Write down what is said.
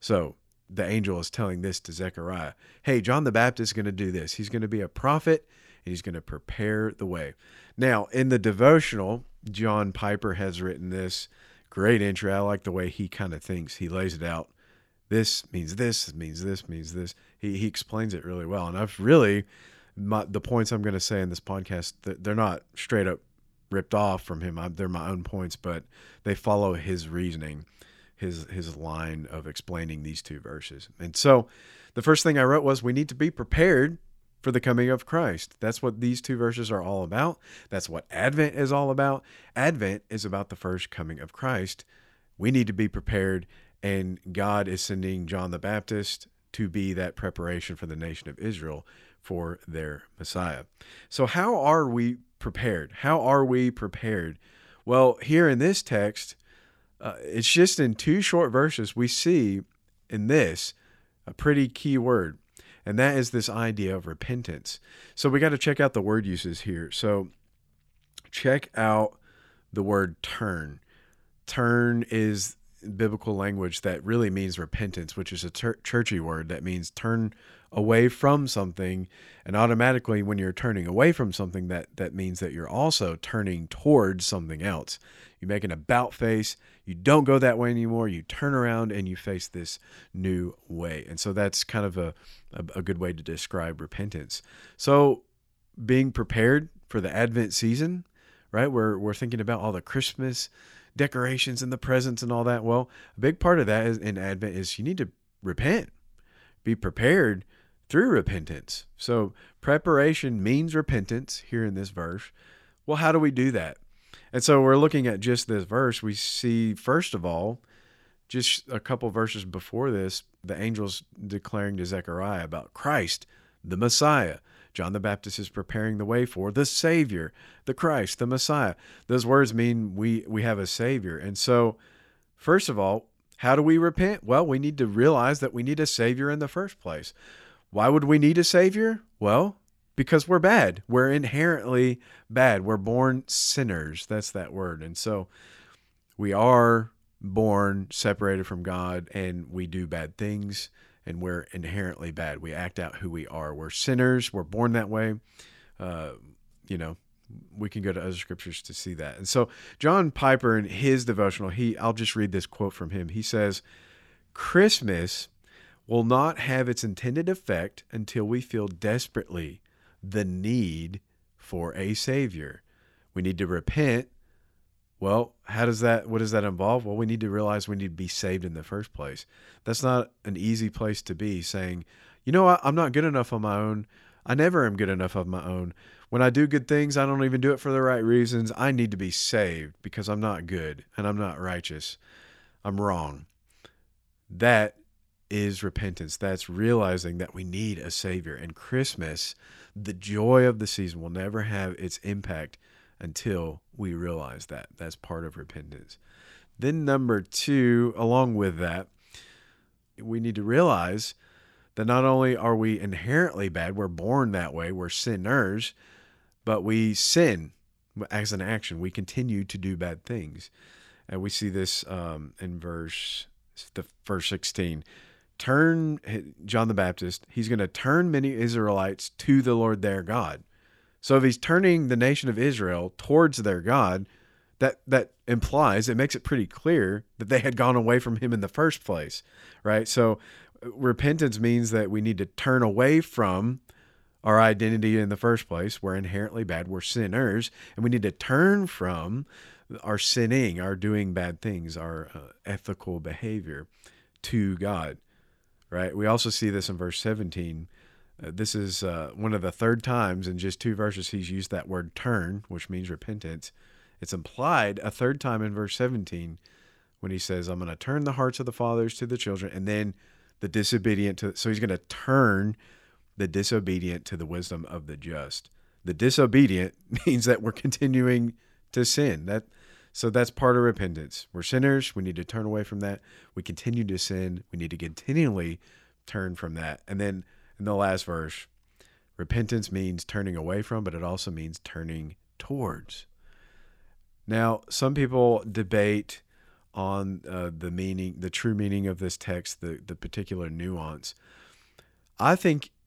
so the angel is telling this to zechariah hey john the baptist is going to do this he's going to be a prophet and he's going to prepare the way. now in the devotional john piper has written this great entry i like the way he kind of thinks he lays it out this means this means this means this he, he explains it really well and i've really my, the points i'm going to say in this podcast they're not straight up ripped off from him I, they're my own points but they follow his reasoning his his line of explaining these two verses and so the first thing i wrote was we need to be prepared for the coming of christ that's what these two verses are all about that's what advent is all about advent is about the first coming of christ we need to be prepared and God is sending John the Baptist to be that preparation for the nation of Israel for their Messiah. So, how are we prepared? How are we prepared? Well, here in this text, uh, it's just in two short verses, we see in this a pretty key word, and that is this idea of repentance. So, we got to check out the word uses here. So, check out the word turn. Turn is biblical language that really means repentance which is a ter- churchy word that means turn away from something and automatically when you're turning away from something that that means that you're also turning towards something else. you make an about face you don't go that way anymore you turn around and you face this new way and so that's kind of a, a, a good way to describe repentance. So being prepared for the advent season, right we're, we're thinking about all the Christmas, decorations and the presents and all that well a big part of that is in advent is you need to repent be prepared through repentance so preparation means repentance here in this verse well how do we do that and so we're looking at just this verse we see first of all just a couple of verses before this the angels declaring to zechariah about christ the messiah John the Baptist is preparing the way for the savior the Christ the Messiah. Those words mean we we have a savior. And so first of all, how do we repent? Well, we need to realize that we need a savior in the first place. Why would we need a savior? Well, because we're bad. We're inherently bad. We're born sinners. That's that word. And so we are born separated from God and we do bad things and we're inherently bad we act out who we are we're sinners we're born that way uh, you know we can go to other scriptures to see that and so john piper in his devotional he i'll just read this quote from him he says christmas will not have its intended effect until we feel desperately the need for a savior we need to repent well, how does that what does that involve? Well, we need to realize we need to be saved in the first place. That's not an easy place to be saying, you know what, I'm not good enough on my own. I never am good enough on my own. When I do good things, I don't even do it for the right reasons. I need to be saved because I'm not good and I'm not righteous. I'm wrong. That is repentance. That's realizing that we need a savior. And Christmas, the joy of the season will never have its impact until we realize that that's part of repentance, then number two, along with that, we need to realize that not only are we inherently bad, we're born that way, we're sinners, but we sin as an action. We continue to do bad things, and we see this um, in verse the verse 16. Turn John the Baptist. He's going to turn many Israelites to the Lord their God. So if he's turning the nation of Israel towards their God, that that implies, it makes it pretty clear that they had gone away from him in the first place, right? So repentance means that we need to turn away from our identity in the first place. We're inherently bad, we're sinners, and we need to turn from our sinning, our doing bad things, our uh, ethical behavior, to God, right? We also see this in verse 17. This is uh, one of the third times in just two verses he's used that word turn, which means repentance. It's implied a third time in verse 17 when he says, "I'm going to turn the hearts of the fathers to the children." And then the disobedient to so he's going to turn the disobedient to the wisdom of the just. The disobedient means that we're continuing to sin. That so that's part of repentance. We're sinners. We need to turn away from that. We continue to sin. We need to continually turn from that. And then in the last verse, repentance means turning away from, but it also means turning towards. now, some people debate on uh, the meaning, the true meaning of this text, the, the particular nuance. i think